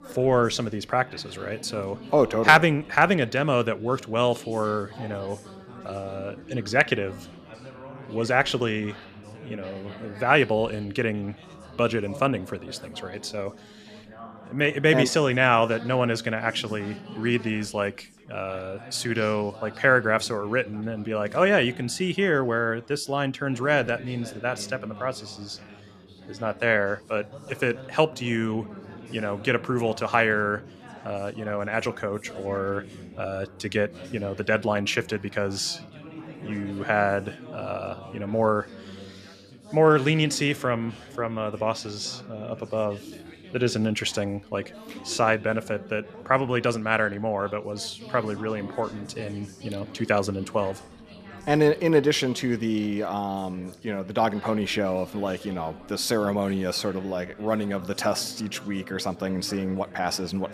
for some of these practices. Right. So oh, totally. having, having a demo that worked well for, you know, uh, an executive was actually, you know valuable in getting budget and funding for these things right so it may, it may be nice. silly now that no one is gonna actually read these like uh, pseudo like paragraphs that were written and be like, oh yeah you can see here where this line turns red that means that that step in the process is is not there but if it helped you you know get approval to hire uh, you know an agile coach or uh, to get you know the deadline shifted because you had uh you know more, more leniency from from uh, the bosses uh, up above that is an interesting like side benefit that probably doesn't matter anymore but was probably really important in you know 2012 and in, in addition to the um you know the dog and pony show of like you know the ceremonious sort of like running of the tests each week or something and seeing what passes and what